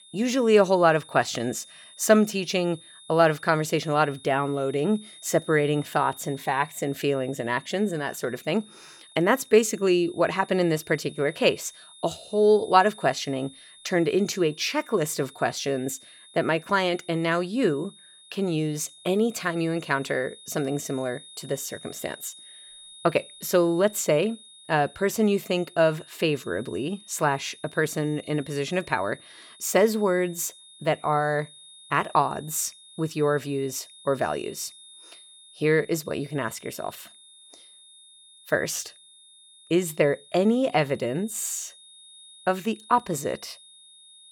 Usually a whole lot of questions, some teaching. A lot of conversation, a lot of downloading, separating thoughts and facts and feelings and actions and that sort of thing. And that's basically what happened in this particular case. A whole lot of questioning turned into a checklist of questions that my client and now you can use anytime you encounter something similar to this circumstance. Okay, so let's say a person you think of favorably, slash a person in a position of power, says words that are at odds. With your views or values. Here is what you can ask yourself First, is there any evidence of the opposite